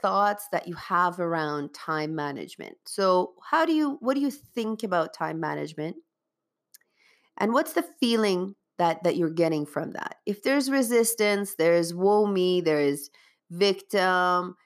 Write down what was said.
that you have around time management so how do you what do you think about time management and what's the feeling that that you're getting from that if there's resistance there's woe me there is victim